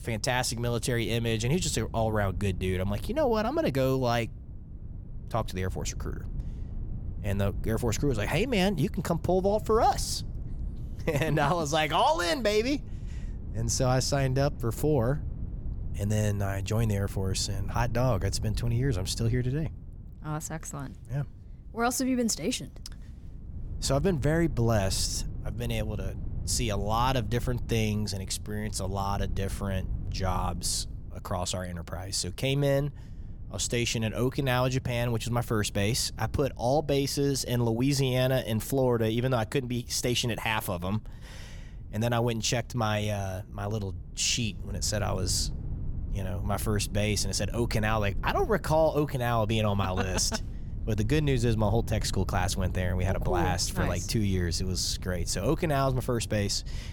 fantastic military image and he's just an all-around good dude i'm like you know what i'm gonna go like talk to the air force recruiter and the Air Force crew was like, hey man, you can come pull vault for us. and I was like, all in, baby. And so I signed up for four. And then I joined the Air Force. And hot dog, it's been 20 years. I'm still here today. Oh, that's excellent. Yeah. Where else have you been stationed? So I've been very blessed. I've been able to see a lot of different things and experience a lot of different jobs across our enterprise. So came in. I was stationed in okinawa japan which is my first base i put all bases in louisiana and florida even though i couldn't be stationed at half of them and then i went and checked my uh, my little sheet when it said i was you know my first base and it said okinawa like i don't recall okinawa being on my list but the good news is my whole tech school class went there and we had a cool. blast nice. for like two years it was great so okinawa was my first base